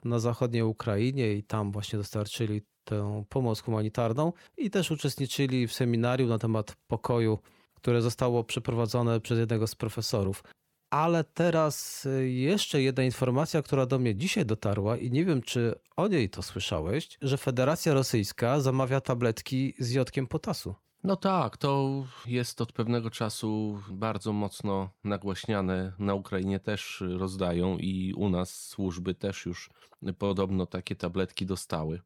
na zachodniej Ukrainie i tam właśnie dostarczyli tę pomoc humanitarną i też uczestniczyli w seminariu na temat pokoju, które zostało przeprowadzone przez jednego z profesorów. Ale teraz jeszcze jedna informacja, która do mnie dzisiaj dotarła, i nie wiem, czy o niej to słyszałeś, że Federacja Rosyjska zamawia tabletki z jodkiem potasu. No tak, to jest od pewnego czasu bardzo mocno nagłaśniane, na Ukrainie też rozdają i u nas służby też już podobno takie tabletki dostały.